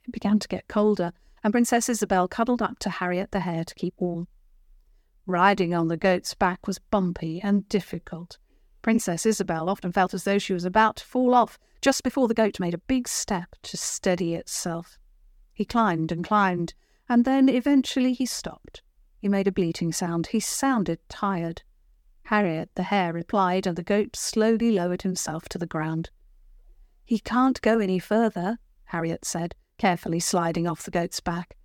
It began to get colder, and Princess Isabel cuddled up to Harriet the Hare to keep warm. Riding on the goat's back was bumpy and difficult. Princess Isabel often felt as though she was about to fall off just before the goat made a big step to steady itself. He climbed and climbed, and then eventually he stopped. He made a bleating sound. He sounded tired. Harriet the hare replied, and the goat slowly lowered himself to the ground. He can't go any further, Harriet said, carefully sliding off the goat's back.